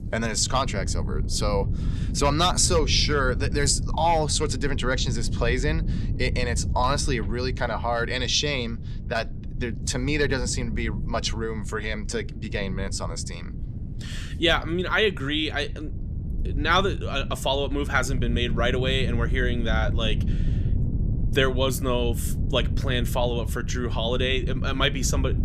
And then his contract's over. So, so I'm not so sure that there's all sorts of different directions this plays in. And it's honestly really kind of hard and a shame that there, to me, there doesn't seem to be much room for him to be gaining minutes on this team. Yeah, I mean, I agree. I now that a follow-up move hasn't been made right away, and we're hearing that like there was no like planned follow-up for Drew Holiday, it might be somebody